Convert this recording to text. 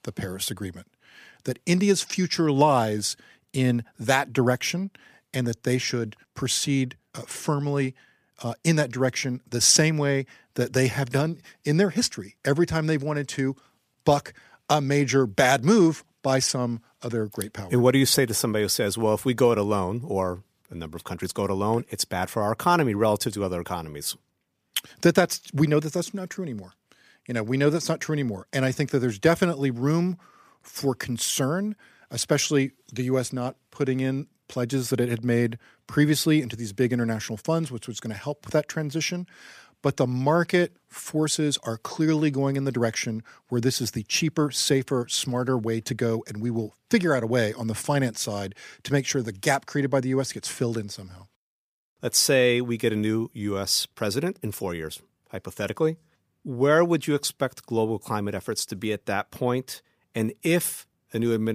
the Paris Agreement. That India's future lies in that direction and that they should proceed uh, firmly uh, in that direction the same way that they have done in their history every time they've wanted to buck a major bad move by some other great power. And what do you say to somebody who says, well, if we go it alone or a number of countries go it alone, it's bad for our economy relative to other economies? That that's we know that that's not true anymore. You know, we know that's not true anymore. And I think that there's definitely room for concern especially the US not putting in Pledges that it had made previously into these big international funds, which was going to help with that transition, but the market forces are clearly going in the direction where this is the cheaper, safer, smarter way to go, and we will figure out a way on the finance side to make sure the gap created by the U.S. gets filled in somehow. Let's say we get a new U.S. president in four years, hypothetically, where would you expect global climate efforts to be at that point? And if the new